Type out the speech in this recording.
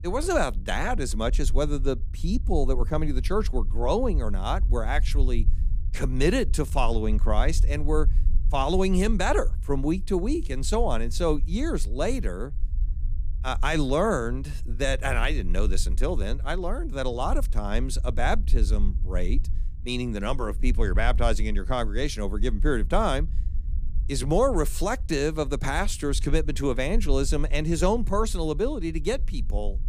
It wasn't about that as much as whether the people that were coming to the church were growing or not, were actually committed to following Christ and were following Him better from week to week and so on. And so years later, I learned that, and I didn't know this until then. I learned that a lot of times a baptism rate, meaning the number of people you're baptizing in your congregation over a given period of time, is more reflective of the pastor's commitment to evangelism and his own personal ability to get people